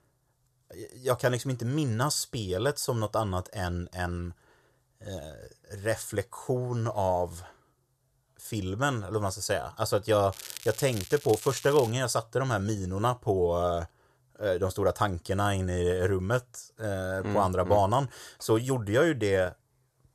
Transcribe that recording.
jag kan liksom inte minnas spelet som något annat än en eh, reflektion av filmen, eller vad man ska säga. Alltså att jag, jag tänkte på, första gången jag satte de här minorna på eh, de stora tankerna in i rummet eh, på mm, andra mm. banan, så gjorde jag ju det